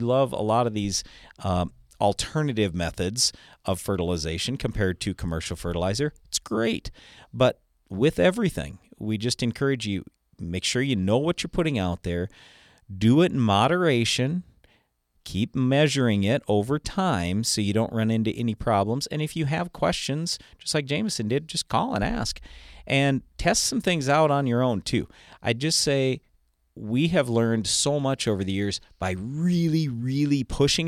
love a lot of these um, alternative methods of fertilization compared to commercial fertilizer it's great but with everything we just encourage you make sure you know what you're putting out there do it in moderation, keep measuring it over time so you don't run into any problems and if you have questions just like jameson did just call and ask and test some things out on your own too. I'd just say we have learned so much over the years by really, really pushing